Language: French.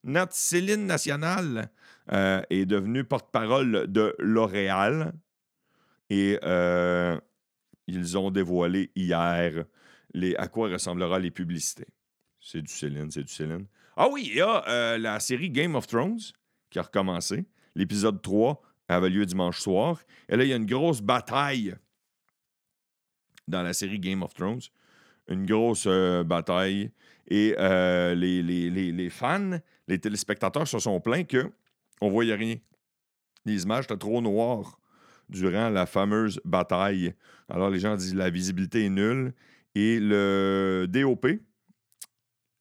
notre Céline nationale euh, est devenue porte-parole de L'Oréal et euh, ils ont dévoilé hier les, à quoi ressemblera les publicités. C'est du Céline, c'est du Céline. Ah oui, il y a euh, la série Game of Thrones qui a recommencé. L'épisode 3 avait lieu dimanche soir. Et là, il y a une grosse bataille dans la série Game of Thrones. Une grosse euh, bataille. Et euh, les, les, les, les. fans, les téléspectateurs se sont plaints que on ne voyait rien. Les images étaient trop noires durant la fameuse bataille. Alors les gens disent la visibilité est nulle. Et le DOP,